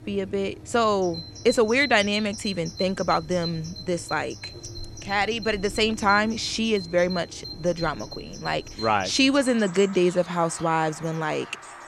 a bit. So it's a weird dynamic to even think about them this like caddy, but at the same time, she is very much the drama queen. Like, right. she was in the good days of housewives when like,